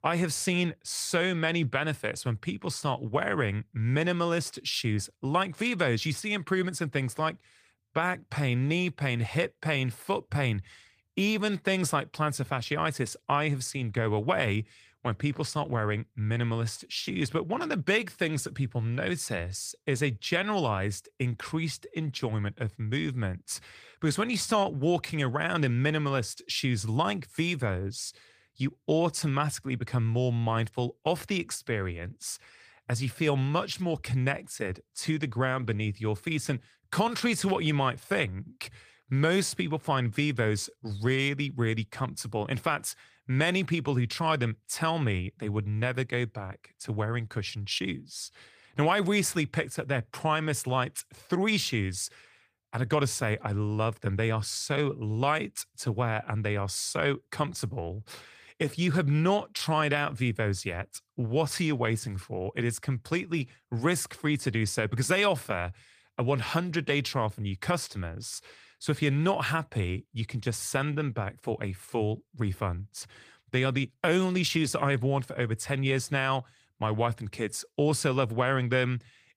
I have seen so many benefits when people start wearing minimalist shoes like Vivo's. You see improvements in things like back pain, knee pain, hip pain, foot pain. Even things like plantar fasciitis, I have seen go away when people start wearing minimalist shoes. But one of the big things that people notice is a generalized increased enjoyment of movement. Because when you start walking around in minimalist shoes like Vivo's, you automatically become more mindful of the experience as you feel much more connected to the ground beneath your feet. And contrary to what you might think, Most people find Vivos really, really comfortable. In fact, many people who try them tell me they would never go back to wearing cushioned shoes. Now, I recently picked up their Primus Light 3 shoes, and I gotta say, I love them. They are so light to wear and they are so comfortable. If you have not tried out Vivos yet, what are you waiting for? It is completely risk free to do so because they offer a 100-day trial for new customers. So if you're not happy, you can just send them back for a full refund. They are the only shoes that I've worn for over 10 years now. My wife and kids also love wearing them.